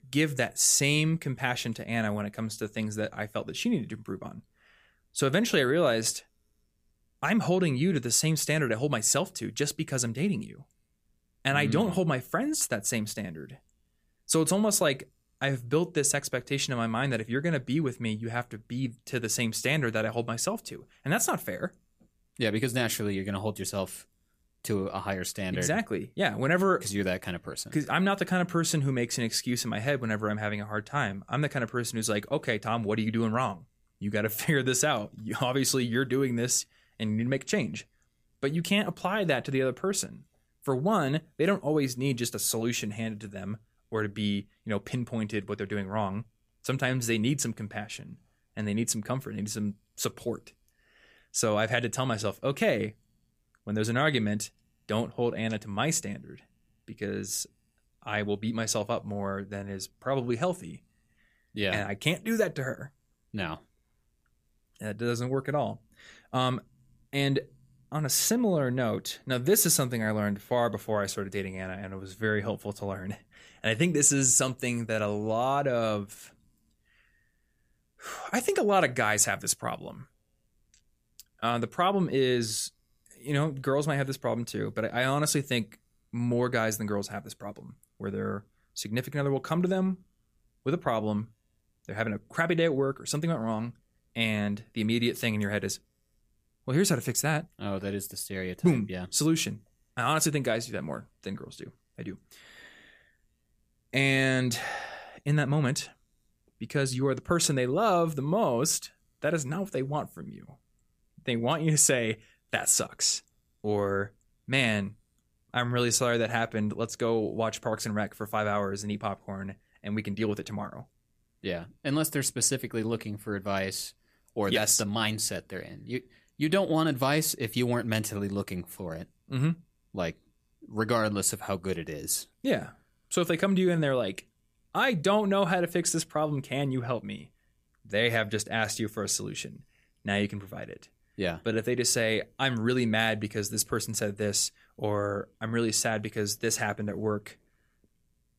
give that same compassion to anna when it comes to things that i felt that she needed to improve on so eventually i realized i'm holding you to the same standard i hold myself to just because i'm dating you and mm-hmm. i don't hold my friends to that same standard so it's almost like i've built this expectation in my mind that if you're going to be with me you have to be to the same standard that i hold myself to and that's not fair yeah, because naturally you're gonna hold yourself to a higher standard. Exactly. Yeah. Whenever because you're that kind of person. Because I'm not the kind of person who makes an excuse in my head whenever I'm having a hard time. I'm the kind of person who's like, okay, Tom, what are you doing wrong? You got to figure this out. You, obviously, you're doing this and you need to make a change. But you can't apply that to the other person. For one, they don't always need just a solution handed to them or to be, you know, pinpointed what they're doing wrong. Sometimes they need some compassion and they need some comfort. They need some support. So, I've had to tell myself, okay, when there's an argument, don't hold Anna to my standard because I will beat myself up more than is probably healthy. Yeah. And I can't do that to her. No. That doesn't work at all. Um, and on a similar note, now this is something I learned far before I started dating Anna and it was very helpful to learn. And I think this is something that a lot of, I think a lot of guys have this problem. Uh, the problem is, you know, girls might have this problem too, but I, I honestly think more guys than girls have this problem, where their significant other will come to them with a problem, they're having a crappy day at work or something went wrong, and the immediate thing in your head is, Well, here's how to fix that. Oh, that is the stereotype Boom. Yeah. solution. I honestly think guys do that more than girls do. I do. And in that moment, because you are the person they love the most, that is not what they want from you. They want you to say that sucks, or man, I'm really sorry that happened. Let's go watch Parks and Rec for five hours and eat popcorn, and we can deal with it tomorrow. Yeah, unless they're specifically looking for advice, or yes. that's the mindset they're in. You you don't want advice if you weren't mentally looking for it. Mm-hmm. Like, regardless of how good it is. Yeah. So if they come to you and they're like, I don't know how to fix this problem, can you help me? They have just asked you for a solution. Now you can provide it. Yeah. But if they just say, I'm really mad because this person said this, or I'm really sad because this happened at work,